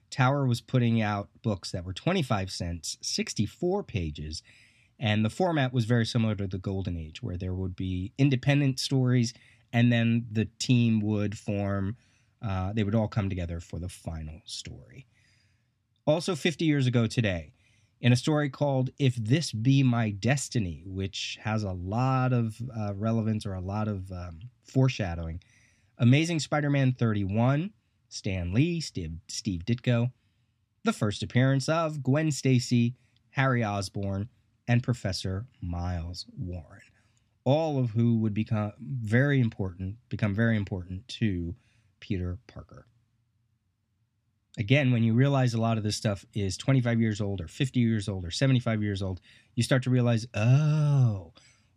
Tower was putting out books that were twenty-five cents, sixty-four pages, and the format was very similar to the Golden Age, where there would be independent stories, and then the team would form; uh, they would all come together for the final story. Also, fifty years ago today. In a story called "If This Be My Destiny," which has a lot of uh, relevance or a lot of um, foreshadowing, Amazing Spider-Man 31, Stan Lee, Steve, Steve Ditko, the first appearance of Gwen Stacy, Harry Osborne, and Professor Miles Warren, all of who would become very important, become very important to Peter Parker. Again, when you realize a lot of this stuff is 25 years old or 50 years old or 75 years old, you start to realize, oh,